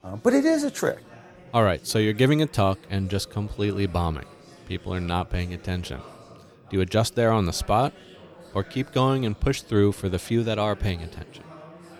but it is a trick Alright, so you're giving a talk and just completely bombing. People are not paying attention. Do you adjust there on the spot, or keep going and push through for the few that are paying attention?